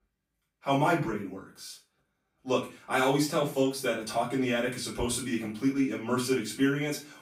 how my brain works. Look, I always tell folks that a talk in the attic is supposed to be a completely immersive experience,